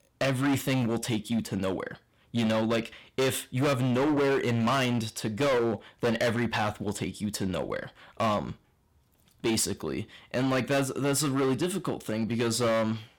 everything will take you to nowhere you know, like if you have nowhere in mind to go, then every path will take you to nowhere, um, basically. And like that's that's a really difficult thing because um,